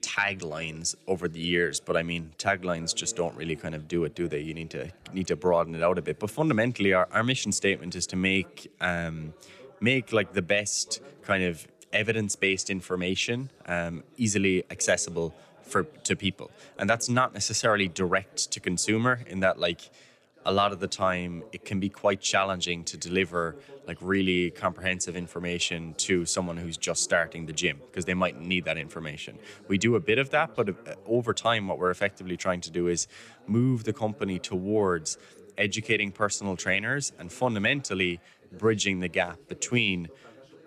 taglines over the years, but I mean, taglines just don't really kind of do it, do they? You need to need to broaden it out a bit, but fundamentally our, our mission statement is to make, um, make like the best kind of Evidence-based information um, easily accessible for to people, and that's not necessarily direct to consumer. In that, like a lot of the time, it can be quite challenging to deliver like really comprehensive information to someone who's just starting the gym because they might need that information. We do a bit of that, but over time, what we're effectively trying to do is move the company towards educating personal trainers and fundamentally bridging the gap between.